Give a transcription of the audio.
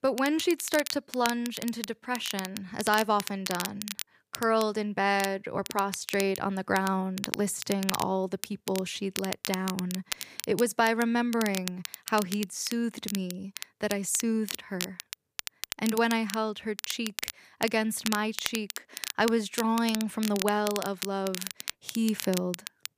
But when she'd start to plunge into depression, as I've often done, Curled in bed or prostrate on the ground, listing all the people she'd let down. It was by remembering how he'd soothed me that I soothed her. And when I held her cheek against my cheek, I was drawing from the well of love he filled.